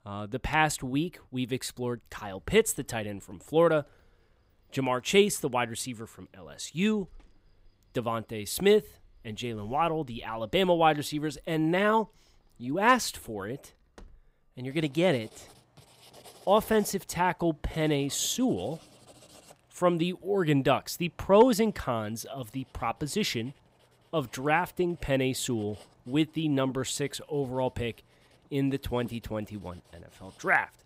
Uh, the past week, we've explored Kyle Pitts, the tight end from Florida; Jamar Chase, the wide receiver from LSU; Devonte Smith and Jalen Waddle, the Alabama wide receivers, and now. You asked for it and you're going to get it. Offensive tackle Pene Sewell from the Oregon Ducks. The pros and cons of the proposition of drafting Pene Sewell with the number six overall pick in the 2021 NFL draft.